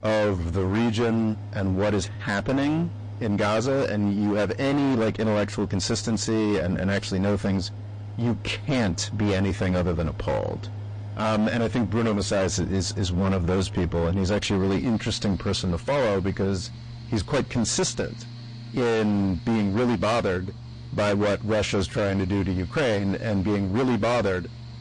of the region and what is happening, in gaza and you have any like intellectual consistency and, and actually know things you can't be anything other than appalled um, and i think bruno massais is, is one of those people and he's actually a really interesting person to follow because he's quite consistent in being really bothered by what russia is trying to do to ukraine and being really bothered